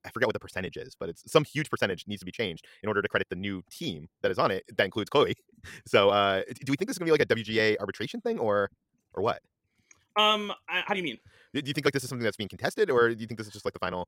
i forget what the percentage is but it's some huge percentage needs to be changed in order to credit the new team that is on it that includes chloe so uh, do we think this is going to be like a wga arbitration thing or or what um I, how do you mean do, do you think like this is something that's being contested or do you think this is just like the final